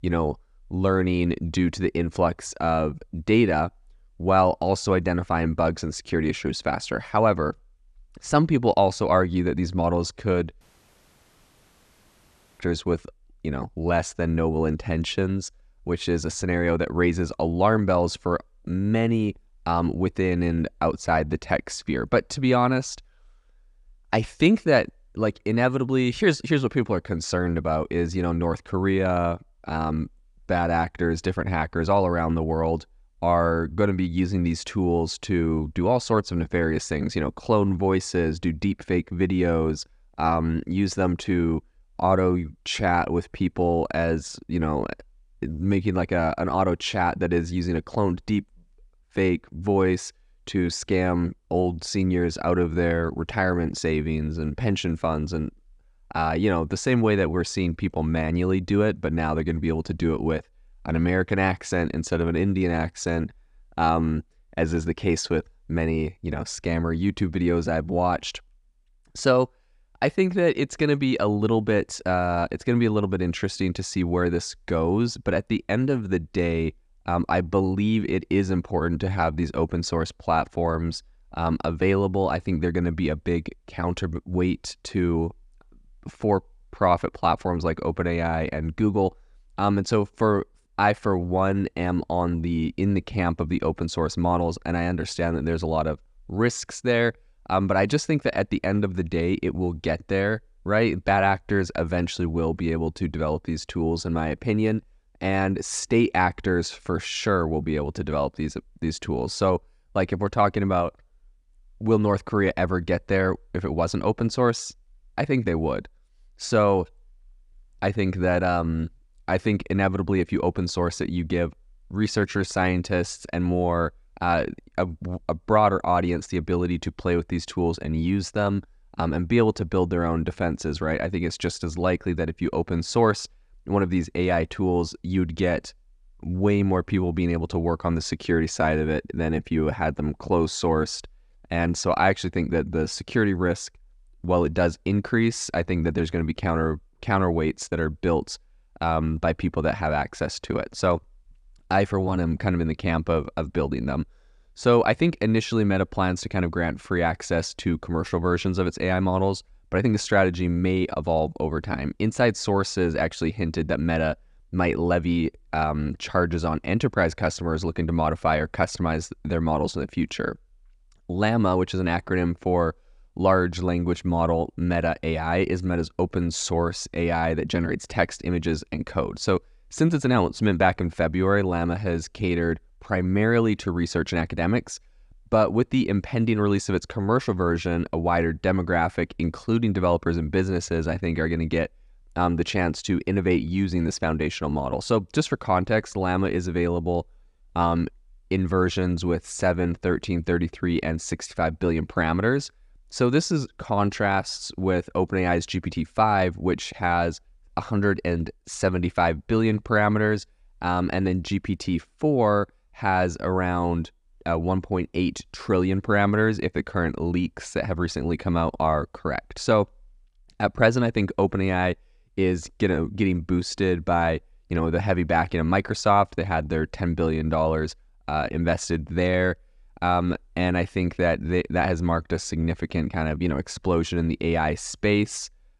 you know, learning due to the influx of data, while also identifying bugs and security issues faster. However, some people also argue that these models could, actors with, you know, less than noble intentions, which is a scenario that raises alarm bells for many um, within and outside the tech sphere. But to be honest, I think that like inevitably here's here's what people are concerned about is you know north korea um, bad actors different hackers all around the world are going to be using these tools to do all sorts of nefarious things you know clone voices do deep fake videos um, use them to auto chat with people as you know making like a, an auto chat that is using a cloned deep fake voice to scam old seniors out of their retirement savings and pension funds. And, uh, you know, the same way that we're seeing people manually do it, but now they're going to be able to do it with an American accent instead of an Indian accent, um, as is the case with many, you know, scammer YouTube videos I've watched. So I think that it's going to be a little bit, uh, it's going to be a little bit interesting to see where this goes. But at the end of the day, um, i believe it is important to have these open source platforms um, available i think they're going to be a big counterweight to for profit platforms like openai and google um, and so for i for one am on the in the camp of the open source models and i understand that there's a lot of risks there um, but i just think that at the end of the day it will get there right bad actors eventually will be able to develop these tools in my opinion and state actors for sure will be able to develop these these tools. So, like if we're talking about, will North Korea ever get there if it wasn't open source? I think they would. So, I think that um, I think inevitably, if you open source it, you give researchers, scientists, and more uh, a, a broader audience the ability to play with these tools and use them um, and be able to build their own defenses. Right. I think it's just as likely that if you open source one of these ai tools you'd get way more people being able to work on the security side of it than if you had them closed sourced and so i actually think that the security risk while it does increase i think that there's going to be counter counterweights that are built um, by people that have access to it so i for one am kind of in the camp of, of building them so i think initially meta plans to kind of grant free access to commercial versions of its ai models but I think the strategy may evolve over time. Inside sources actually hinted that Meta might levy um, charges on enterprise customers looking to modify or customize their models in the future. LAMA, which is an acronym for Large Language Model Meta AI, is Meta's open source AI that generates text, images, and code. So since its announcement back in February, LAMA has catered primarily to research and academics. But with the impending release of its commercial version, a wider demographic, including developers and businesses, I think are going to get um, the chance to innovate using this foundational model. So just for context, Lama is available um, in versions with 7, 13, 33, and 65 billion parameters. So this is contrasts with OpenAI's GPT-5, which has 175 billion parameters, um, and then GPT-4 has around... Uh, one point eight trillion parameters. If the current leaks that have recently come out are correct, so at present, I think OpenAI is getting getting boosted by you know the heavy backing of Microsoft. They had their ten billion dollars uh, invested there, um, and I think that they, that has marked a significant kind of you know explosion in the AI space.